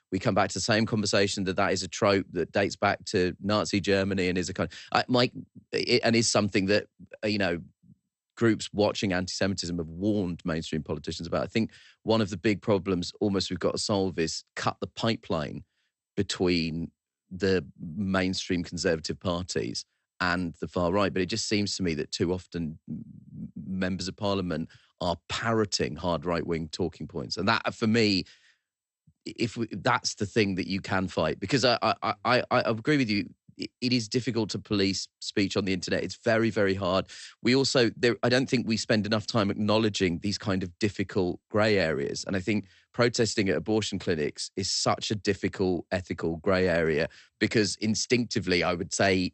we come back to the same conversation that that is a trope that dates back to Nazi Germany and is a kind, of, I, Mike, it, and is something that you know groups watching anti-Semitism have warned mainstream politicians about. I think one of the big problems almost we've got to solve is cut the pipeline between the mainstream conservative parties and the far right. But it just seems to me that too often members of Parliament are parroting hard right wing talking points and that for me if that 's the thing that you can fight because I, I i i agree with you it is difficult to police speech on the internet it 's very very hard we also there, i don 't think we spend enough time acknowledging these kind of difficult gray areas and I think protesting at abortion clinics is such a difficult ethical gray area because instinctively I would say